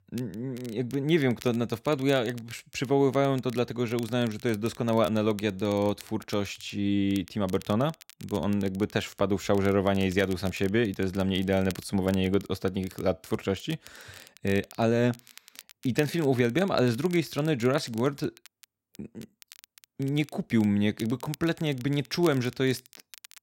jakby. Nie wiem, kto na to wpadł. Ja jakby przywoływałem to, dlatego, że uznałem, że to jest doskonała analogia do twórczości Tima Burtona, bo on jakby też wpadł w szałżerowanie i zjadł sam siebie, i to jest dla mnie idealne podsumowanie jego ostatnich lat twórczości. Ale i ten film uwielbiam, ale z drugiej strony, Jurassic World. Nie kupił mnie, jakby kompletnie, jakby nie czułem, że to jest